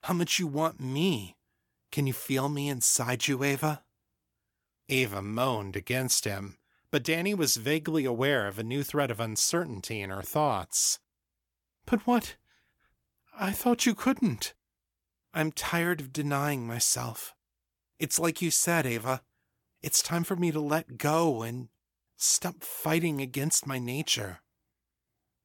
how much you want me. Can you feel me inside you, Ava? Ava moaned against him, but Danny was vaguely aware of a new thread of uncertainty in her thoughts. But what? I thought you couldn't. I'm tired of denying myself. It's like you said, Ava. It's time for me to let go and stop fighting against my nature.